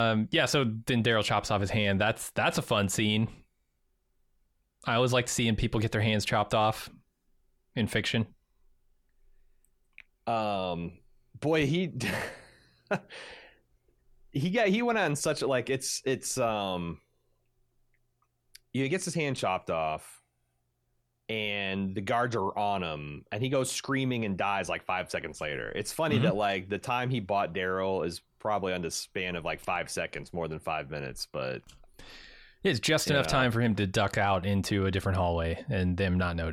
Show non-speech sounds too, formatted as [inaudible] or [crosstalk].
yeah, so then Daryl chops off his hand that's that's a fun scene. I always like seeing people get their hands chopped off in fiction um boy he [laughs] He got he went on such a like it's it's um yeah, he gets his hand chopped off, and the guards are on him, and he goes screaming and dies like five seconds later. It's funny mm-hmm. that like the time he bought Daryl is probably on the span of like five seconds more than five minutes, but it's just enough know. time for him to duck out into a different hallway and them not